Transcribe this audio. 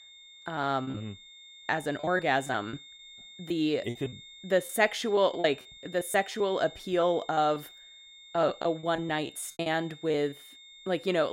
um, mm-hmm. as an orgasm, the it could... the sexual like the sexual appeal of. A, a one night stand with like, you know,